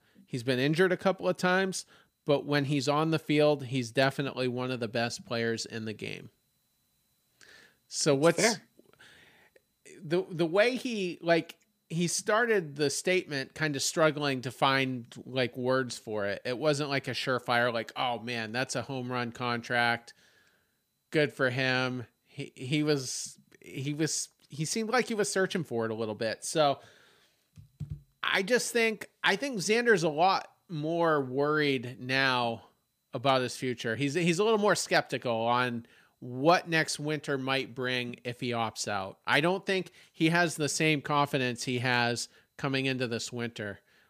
He's been injured a couple of times, but when he's on the field, he's definitely one of the best players in the game. So what's the the way he like he started the statement kind of struggling to find like words for it. It wasn't like a surefire, like, oh man, that's a home run contract. Good for him. He he was he was he seemed like he was searching for it a little bit. So I just think I think Xander's a lot more worried now about his future. He's he's a little more skeptical on what next winter might bring if he opts out. I don't think he has the same confidence he has coming into this winter.